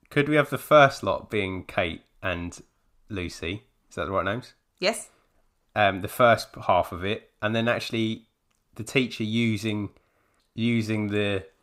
Could we have the first lot being Kate and Lucy? Is that the right names? Yes. Um, the first half of it and then actually the teacher using using the